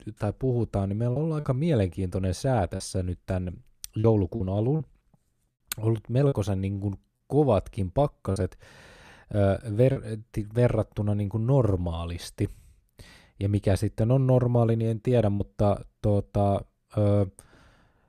tai puhutaan, niin meillä on ollut aika mielenkiintoinen sää tässä nyt tämän joulukuun alun. Ollut melkoisen niin kuin kovatkin pakkaset ver, verrattuna niin kuin normaalisti. Ja mikä sitten on normaali, niin en tiedä, mutta tuota, ö,